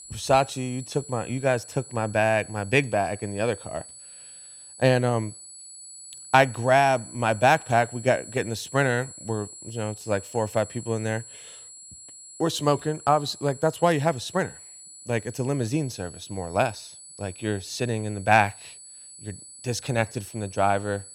versace you took my you guys took my bag my big bag in the other car and um I grab my backpack, we got getting the sprinter we're you know it's like four or five people in there we're smoking obviously like that's why you have a sprinter like it's a limousine service more or less like you're sitting in the back you're disconnected from the driver